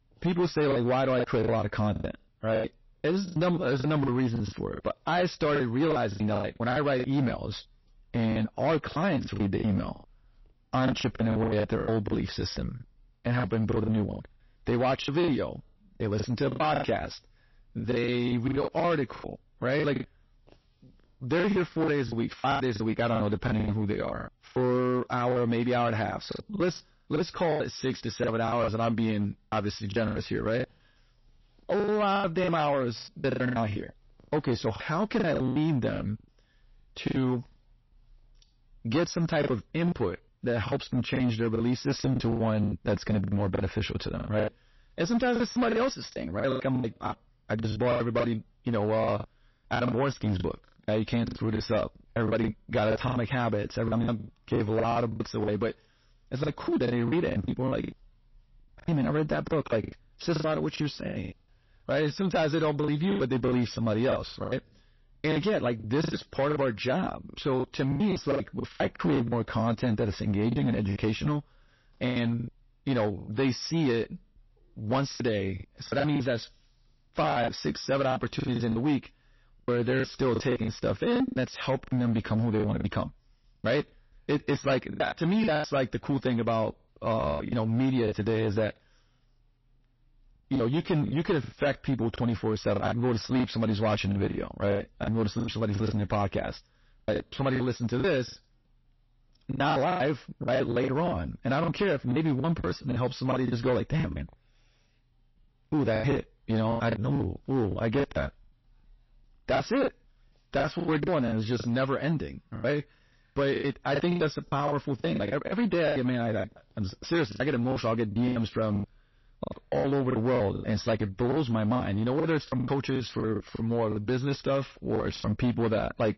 people say like why do i create a lot of content right there's, num- there's a number of reasons for it but i started realizing that like when i write emails and our clients read the email i'm chipping away at their old belief system and helping build a new one they watch a video they listen to a podcast they read an article right like they're here four days a week, five days a week, I don't know, depending on who they are for hour, maybe hour and a half. So let's let's call it six to seven hours and I'm being obviously generous here, right? A lot of damn hours that they're now here. Okay, so how can I lead them to get some type of input that helps them change their belief system to one that's gonna be more beneficial to them, right? And sometimes it's somebody else's thing, right? Like I'm like, I I just bought everybody, you know, uh Adam Borski's book. Yeah, you can't screw this up. Everybody got atomic habits. Every, I mean, I gave a lot of books away, but it's like cool. Then they read it. And people are like, hey, man, I read that book. Like, it says a lot of what you're saying. Right. Sometimes they don't believe you, but they believe somebody else. Right. And again, like this is part of our job. So to me, it's like if I create more content that is engaging and educational, and you know, they see it once a day. So that means that's five, six, seven opportunities in the week. Where they're still taking stuff in, that's helping them become who they want to become, right? It, it's like that to me. That's like the cool thing about uh, you know media today is that you know you can you can affect people twenty four seven. I can go to sleep, somebody's watching the video, right? I can go to sleep, somebody's listening to a podcast, right? Somebody will listen to this, not live, right? Later on, and I don't care if maybe one person that helps somebody just go like, damn man, ooh that hit, you know? I know, ooh, ooh I get that that's it that's what we're doing and it's just never ending all right but it i think that's a powerful thing like every day i get man i like seriously i get emotional i'll get dms from like all over the world and it's like it blows my mind you know whether it's from coaches for for more of the business stuff or it's from people that